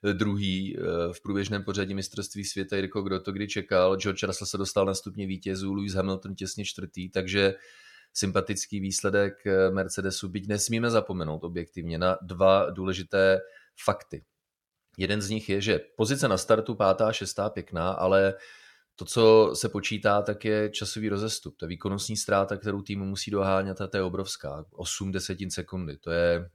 druhý v průběžném pořadí mistrovství světa, jako kdo to kdy čekal. George Russell se dostal na stupně vítězů, Lewis Hamilton těsně čtvrtý, takže sympatický výsledek Mercedesu, byť nesmíme zapomenout objektivně na dva důležité fakty. Jeden z nich je, že pozice na startu pátá, šestá, pěkná, ale to, co se počítá, tak je časový rozestup. Ta výkonnostní ztráta, kterou tým musí dohánět, a to je obrovská. 8 desetin sekundy, to je